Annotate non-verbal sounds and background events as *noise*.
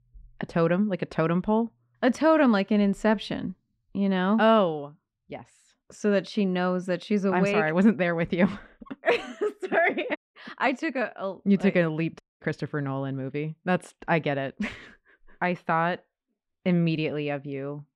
a totem, like a totem pole? A totem, like an in inception, you know? Oh. Yes. So that she knows that she's awake. I'm sorry. I wasn't there with you. *laughs* *laughs* sorry. I, I took a-, a You like, took a leap to Christopher Nolan movie. That's- I get it. *laughs* I thought immediately of you